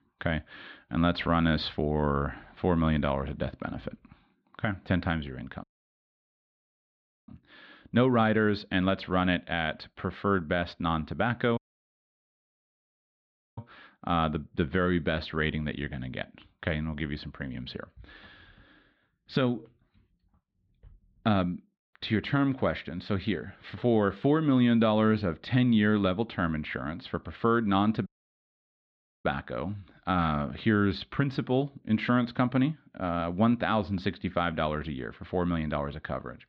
okay? And let's run this for 4 million dollars of death benefit okay 10 times your income no riders and let's run it at preferred best non tobacco uh, the the very best rating that you're going to get okay and we'll give you some premiums here so um to your term question so here for $4 million of 10-year level term insurance for preferred non-tobacco uh, here's principal insurance company uh, $1065 a year for $4 million of coverage